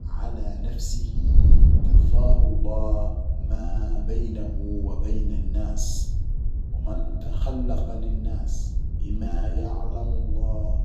على نفسه كفاه الله ما بينه وبين الناس، ومن تخلق للناس بما يعلم الله